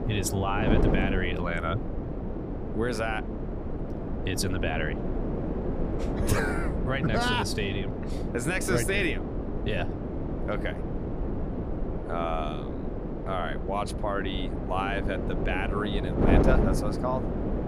it is live at the battery atlanta where's that it's in the battery Right next to the stadium. It's next to right the stadium. There. Yeah. Okay. Um. All right. Watch party live at the Battery in Atlanta. That's what it's called.